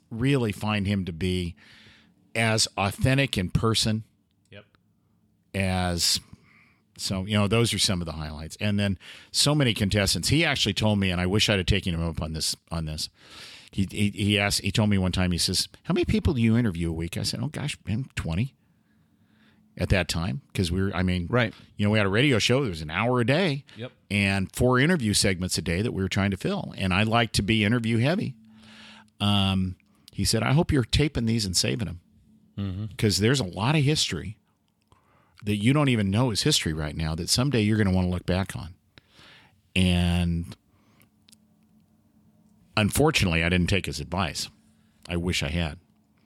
really find him to be as authentic in person. As so you know, those are some of the highlights, and then so many contestants. He actually told me, and I wish I'd have taken him up on this. On this, he he, he asked, he told me one time. He says, "How many people do you interview a week?" I said, "Oh gosh, twenty at that time because we were. I mean, right? You know, we had a radio show. There was an hour a day, yep, and four interview segments a day that we were trying to fill. And I like to be interview heavy." Um, he said, "I hope you're taping these and saving them because mm-hmm. there's a lot of history." That you don't even know is history right now. That someday you're going to want to look back on, and unfortunately, I didn't take his advice. I wish I had.